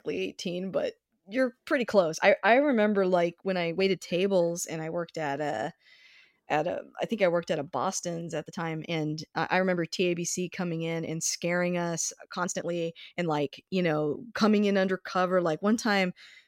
18, but you're pretty close. I, I remember like when I waited tables and I worked at a at a I think I worked at a Boston's at the time. And I remember T.A.B.C. coming in and scaring us constantly and like, you know, coming in undercover like one time